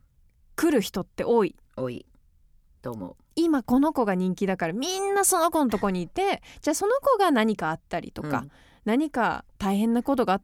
来る人って多いと思う,ん多いどうも。今この子が人気だからみんなその子のとこにいて じゃあその子が何かあったりとか。うん何か大変なことがあ